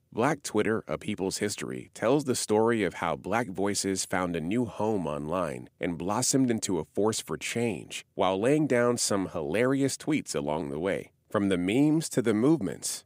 Black Twitter A People's History tells the story of how black voices found a new home online and blossomed into a force for change while laying down some hilarious tweets along the way. From the memes to the movements,